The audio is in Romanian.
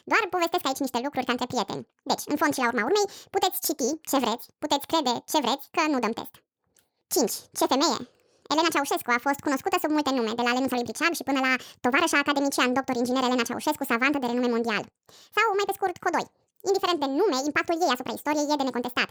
doar povestesc aici niște lucruri ca între prieteni. Deci, în fond și la urma urmei, puteți citi ce vreți, puteți crede ce vreți, că nu dăm test. 5. Ce femeie. Elena Ceaușescu a fost cunoscută sub multe nume, de la Lenunța lui Briceag și până la tovarășa academician, doctor inginer Elena Ceaușescu, savantă de renume mondial. Sau, mai pe scurt, Codoi. Indiferent de nume, impactul ei asupra istoriei e de necontestat,